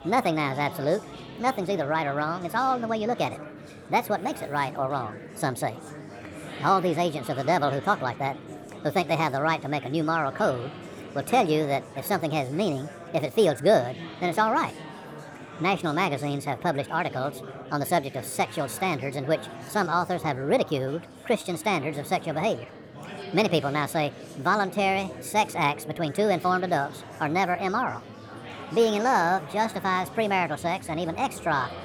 nothing now is absolute nothing's either right or wrong it's all in the way you look at it that's what makes it right or wrong some say all these agents of the devil who talk like that who think they have the right to make a new moral code will tell you that if something has meaning if it feels good then it's all right. National magazines have published articles on the subject of sexual standards in which some authors have ridiculed Christian standards of sexual behavior. Many people now say voluntary sex acts between two informed adults are never immoral. Being in love justifies premarital sex and even